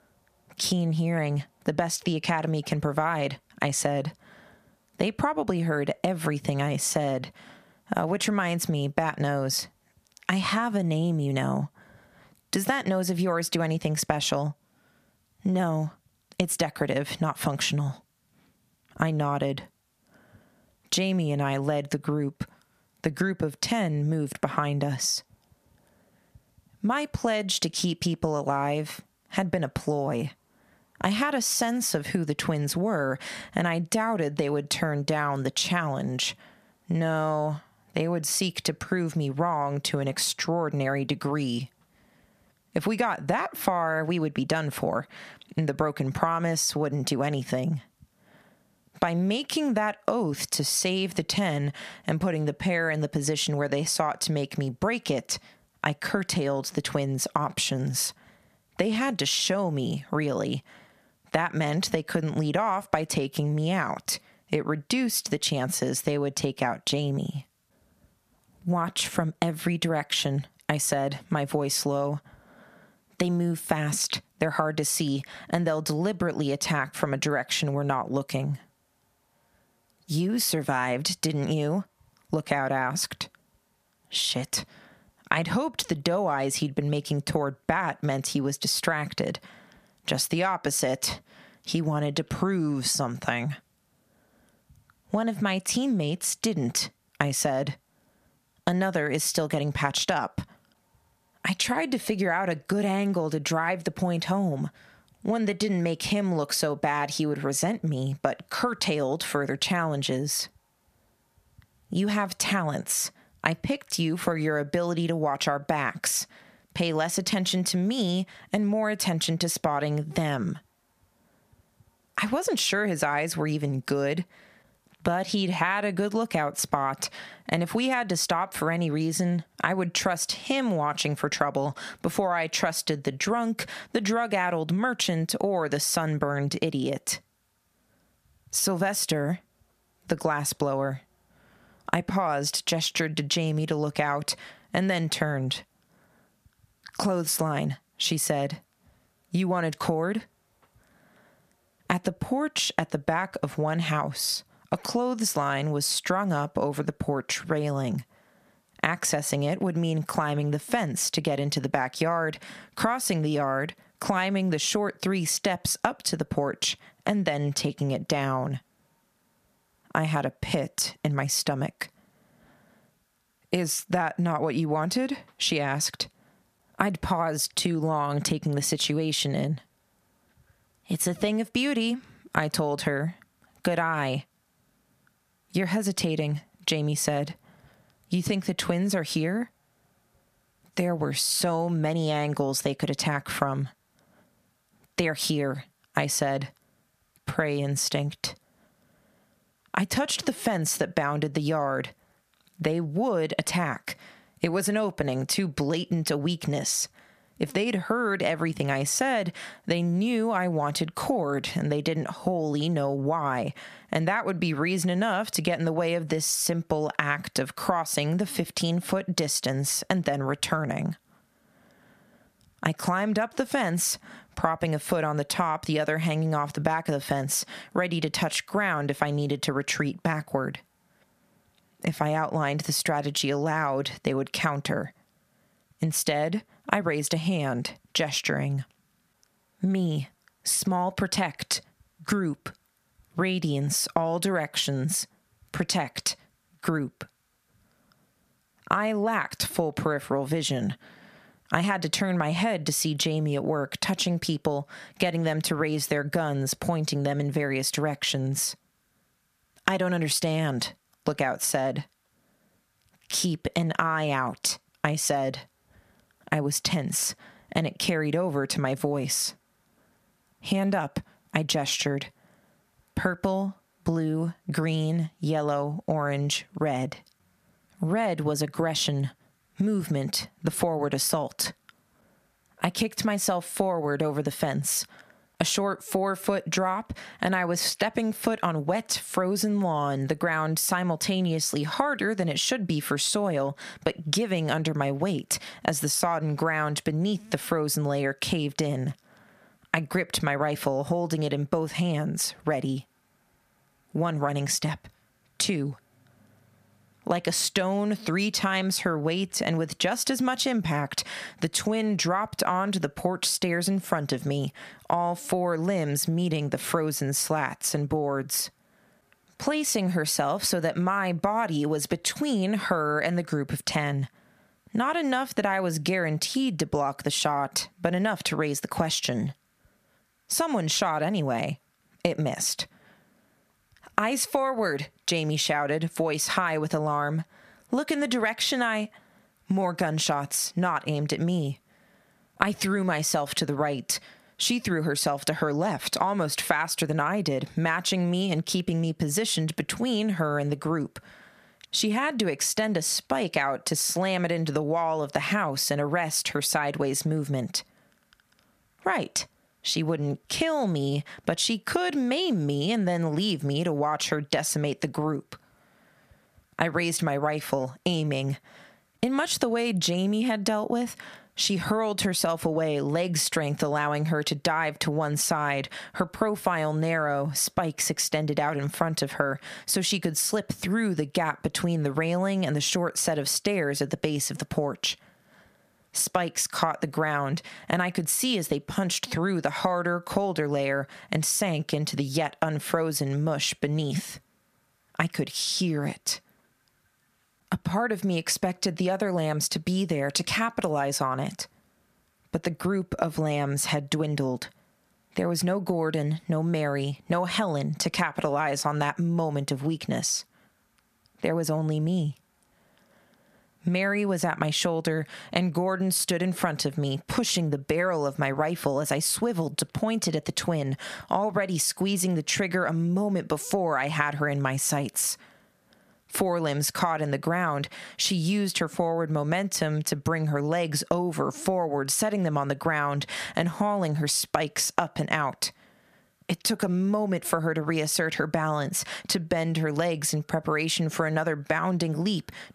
keen hearing the best the academy can provide i said they probably heard everything i said uh, which reminds me bat nose i have a name you know. does that nose of yours do anything special no it's decorative not functional i nodded jamie and i led the group. The group of ten moved behind us. My pledge to keep people alive had been a ploy. I had a sense of who the twins were, and I doubted they would turn down the challenge. No, they would seek to prove me wrong to an extraordinary degree. If we got that far, we would be done for, and the broken promise wouldn't do anything. By making that oath to save the ten, and putting the pair in the position where they sought to make me break it, I curtailed the twins' options. They had to show me, really. That meant they couldn't lead off by taking me out. It reduced the chances they would take out Jamie. Watch from every direction, I said, my voice low. They move fast, they're hard to see, and they'll deliberately attack from a direction we're not looking. You survived, didn't you? Lookout asked. Shit. I'd hoped the doe eyes he'd been making toward Bat meant he was distracted. Just the opposite. He wanted to prove something. One of my teammates didn't, I said. Another is still getting patched up. I tried to figure out a good angle to drive the point home, one that didn't make him look so bad he would resent me, but curtailed further challenges. You have talents. I picked you for your ability to watch our backs. Pay less attention to me and more attention to spotting them. I wasn't sure his eyes were even good, but he'd had a good lookout spot, and if we had to stop for any reason, I would trust him watching for trouble before I trusted the drunk, the drug addled merchant, or the sunburned idiot. Sylvester, the glassblower. I paused, gestured to Jamie to look out, and then turned. Clothesline, she said. You wanted cord? At the porch at the back of one house, a clothesline was strung up over the porch railing. Accessing it would mean climbing the fence to get into the backyard, crossing the yard, climbing the short three steps up to the porch, and then taking it down. I had a pit in my stomach. Is that not what you wanted? she asked. I'd paused too long taking the situation in. It's a thing of beauty, I told her. Good eye. You're hesitating, Jamie said. You think the twins are here? There were so many angles they could attack from. They're here, I said. Prey instinct. I touched the fence that bounded the yard. They would attack. It was an opening, too blatant a weakness. If they'd heard everything I said, they knew I wanted cord, and they didn't wholly know why, and that would be reason enough to get in the way of this simple act of crossing the fifteen foot distance and then returning. I climbed up the fence. Propping a foot on the top, the other hanging off the back of the fence, ready to touch ground if I needed to retreat backward. If I outlined the strategy aloud, they would counter. Instead, I raised a hand, gesturing. Me, small protect group. Radiance all directions. Protect group. I lacked full peripheral vision. I had to turn my head to see Jamie at work, touching people, getting them to raise their guns, pointing them in various directions. I don't understand, Lookout said. Keep an eye out, I said. I was tense, and it carried over to my voice. Hand up, I gestured. Purple, blue, green, yellow, orange, red. Red was aggression. Movement, the forward assault. I kicked myself forward over the fence. A short four foot drop, and I was stepping foot on wet, frozen lawn, the ground simultaneously harder than it should be for soil, but giving under my weight as the sodden ground beneath the frozen layer caved in. I gripped my rifle, holding it in both hands, ready. One running step. Two. Like a stone, three times her weight, and with just as much impact, the twin dropped onto the porch stairs in front of me, all four limbs meeting the frozen slats and boards, placing herself so that my body was between her and the group of ten. Not enough that I was guaranteed to block the shot, but enough to raise the question. Someone shot anyway. It missed. Eyes forward. Jamie shouted, voice high with alarm. Look in the direction I. More gunshots, not aimed at me. I threw myself to the right. She threw herself to her left, almost faster than I did, matching me and keeping me positioned between her and the group. She had to extend a spike out to slam it into the wall of the house and arrest her sideways movement. Right. She wouldn't kill me, but she could maim me and then leave me to watch her decimate the group. I raised my rifle, aiming. In much the way Jamie had dealt with, she hurled herself away, leg strength allowing her to dive to one side, her profile narrow, spikes extended out in front of her, so she could slip through the gap between the railing and the short set of stairs at the base of the porch. Spikes caught the ground, and I could see as they punched through the harder, colder layer and sank into the yet unfrozen mush beneath. I could hear it. A part of me expected the other lambs to be there, to capitalize on it. But the group of lambs had dwindled. There was no Gordon, no Mary, no Helen to capitalize on that moment of weakness. There was only me. Mary was at my shoulder, and Gordon stood in front of me, pushing the barrel of my rifle as I swiveled to point it at the twin, already squeezing the trigger a moment before I had her in my sights. Forelimbs caught in the ground, she used her forward momentum to bring her legs over forward, setting them on the ground and hauling her spikes up and out. It took a moment for her to reassert her balance, to bend her legs in preparation for another bounding leap